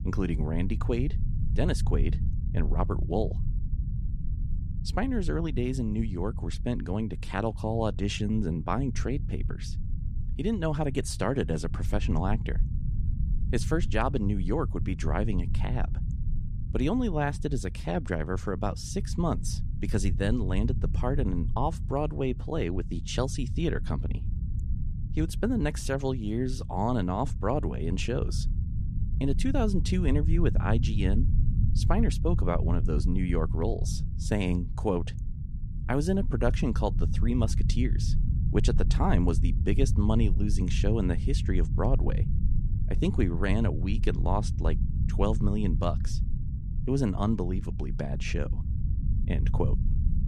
including Randy Quaid, Dennis Quaid, and Robert Wool. Spiner's early days in New York were spent going to cattle call auditions and buying trade papers. He didn't know how to get started as a professional actor. His first job in New York would be driving a cab, but he only lasted as a cab driver for about six months because he then landed the part in an off Broadway play with the Chelsea Theater Company. He would spend the next several years on and off Broadway in shows. In a 2002 interview with IGN, Spiner spoke about one of those New York roles, saying, quote, I was in a production called The Three Musketeers. Which at the time was the biggest money losing show in the history of Broadway. I think we ran a week and lost like 12 million bucks. It was an unbelievably bad show. End quote.